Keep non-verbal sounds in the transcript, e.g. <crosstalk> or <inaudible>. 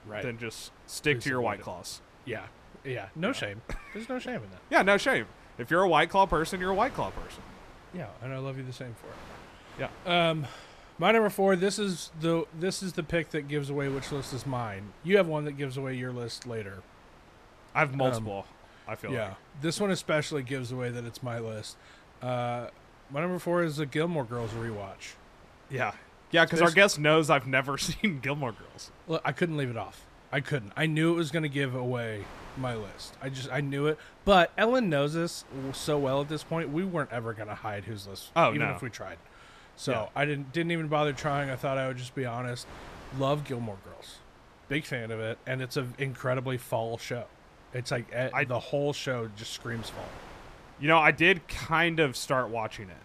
Right. Then just stick Please to your white it. claws. Yeah. Yeah. No, no shame. There's no shame in that. <laughs> yeah, no shame. If you're a white claw person, you're a white claw person. Yeah, and I love you the same for it. Yeah. Um my number four, this is the this is the pick that gives away which list is mine. You have one that gives away your list later. I've multiple. Um, I feel yeah. like this one especially gives away that it's my list. Uh my number four is a Gilmore Girls rewatch. Yeah. Yeah, because so our guest knows I've never seen Gilmore Girls. Look, I couldn't leave it off. I couldn't. I knew it was going to give away my list. I just I knew it. But Ellen knows this so well at this point, we weren't ever going to hide whose list. Oh even no. If we tried, so yeah. I didn't didn't even bother trying. I thought I would just be honest. Love Gilmore Girls. Big fan of it, and it's an incredibly fall show. It's like I, the whole show just screams fall. You know, I did kind of start watching